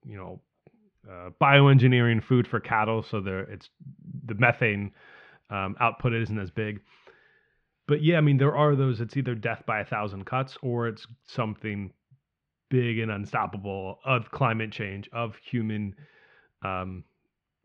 you know uh bioengineering food for cattle so there it's the methane um output isn't as big but yeah i mean there are those it's either death by a thousand cuts or it's something big and unstoppable of climate change of human um